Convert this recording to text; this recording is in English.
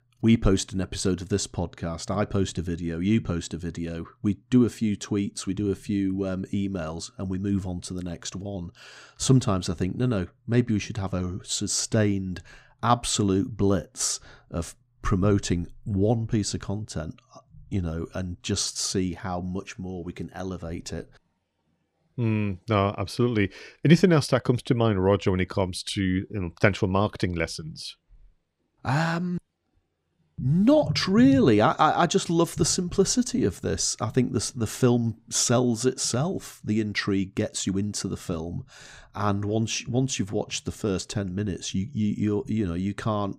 We post an episode of this podcast. I post a video. You post a video. We do a few tweets. We do a few um, emails and we move on to the next one. Sometimes I think, no, no, maybe we should have a sustained, absolute blitz of promoting one piece of content, you know, and just see how much more we can elevate it. Mm, no, absolutely. Anything else that comes to mind, Roger, when it comes to you know, potential marketing lessons? Um, not really. I, I just love the simplicity of this. I think this, the film sells itself. The intrigue gets you into the film. and once, once you've watched the first 10 minutes, you you, you, you know you